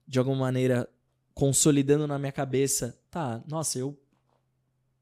de alguma maneira consolidando na minha cabeça, tá? Nossa, eu